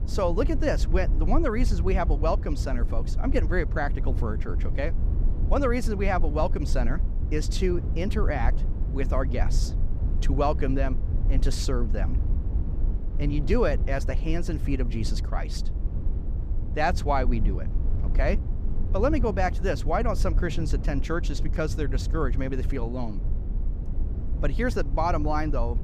So look at this. When, the, one of the reasons we have a welcome center, folks, I'm getting very practical for our church, okay? One of the reasons we have a welcome center is to interact with our guests, to welcome them and to serve them. And you do it as the hands and feet of Jesus Christ. That's why we do it, okay? But let me go back to this. Why don't some Christians attend churches? Because they're discouraged. Maybe they feel alone but here's the bottom line though